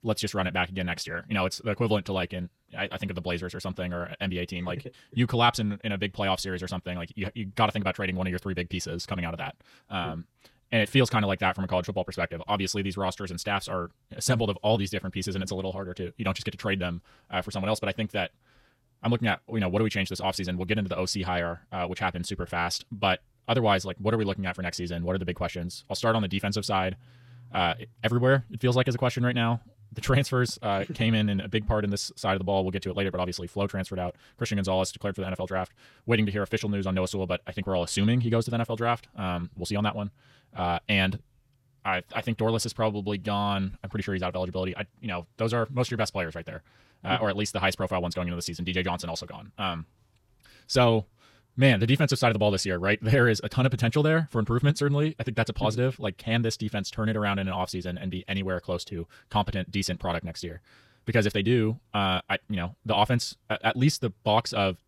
Let's just run it back again next year. you know it's the equivalent to like in I, I think of the blazers or something or NBA team like you collapse in in a big playoff series or something like you you gotta think about trading one of your three big pieces coming out of that um, yeah. and it feels kind of like that from a college football perspective. Obviously, these rosters and staffs are assembled of all these different pieces and it's a little harder to you don't just get to trade them. Uh, For someone else, but I think that I'm looking at you know what do we change this off season? We'll get into the OC hire, uh, which happened super fast, but otherwise, like what are we looking at for next season? What are the big questions? I'll start on the defensive side. Uh, Everywhere it feels like is a question right now. The transfers uh, came in in a big part in this side of the ball. We'll get to it later, but obviously, Flo transferred out. Christian Gonzalez declared for the NFL draft, waiting to hear official news on Noah Sula. But I think we're all assuming he goes to the NFL draft. Um, we'll see on that one. Uh, and I, I think Dorless is probably gone. I'm pretty sure he's out of eligibility. I, you know, those are most of your best players right there. Uh, mm-hmm. Or at least the highest profile ones going into the season. DJ Johnson also gone. Um, so, man, the defensive side of the ball this year, right? There is a ton of potential there for improvement, certainly. I think that's a positive. Mm-hmm. Like, can this defense turn it around in an offseason and be anywhere close to competent, decent product next year? Because if they do, uh, I you know, the offense, at, at least the box of